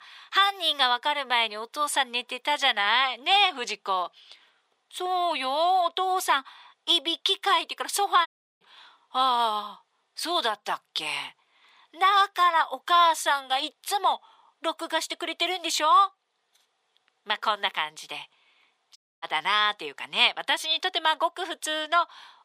犯人がわかる前にお父さん寝てたじゃないねえ、藤子。そうよ、お父さん、いびきかいてからソファで。ああ、そうだったっけ。だからお母さんがいつも録画してくれてるんでしょまあ、こんな感じで。昭和だなーっていうかね、私にとってま、ごく普通の